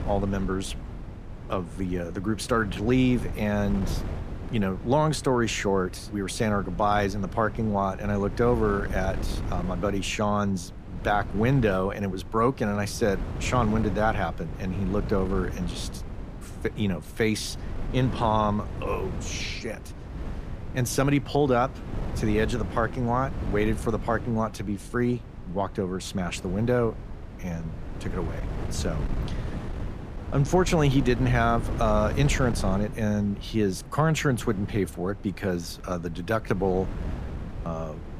All the members of the uh, the group started to leave, and you know, long story short, we were saying our goodbyes in the parking lot. And I looked over at uh, my buddy Sean's back window, and it was broken. And I said, "Sean, when did that happen?" And he looked over and just, you know, face in palm, "Oh shit!" And somebody pulled up to the edge of the parking lot, waited for the parking lot to be free, walked over, smashed the window, and. Took it away. So, unfortunately, he didn't have uh, insurance on it and his car insurance wouldn't pay for it because uh, the deductible, uh,